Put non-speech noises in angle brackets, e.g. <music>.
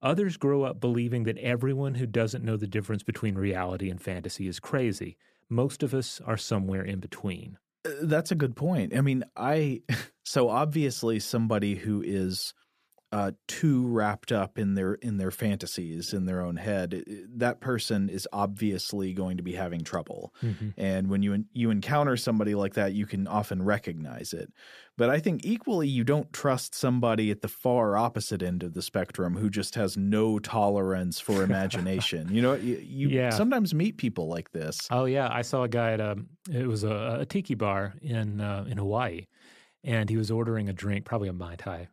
others grow up believing that everyone who doesn't know the difference between reality and fantasy is crazy most of us are somewhere in between. that's a good point i mean i so obviously somebody who is. Uh, too wrapped up in their in their fantasies in their own head, that person is obviously going to be having trouble. Mm-hmm. And when you en- you encounter somebody like that, you can often recognize it. But I think equally, you don't trust somebody at the far opposite end of the spectrum who just has no tolerance for <laughs> imagination. You know, you, you yeah. Sometimes meet people like this. Oh yeah, I saw a guy at a it was a, a tiki bar in uh, in Hawaii. And he was ordering a drink, probably a mai tai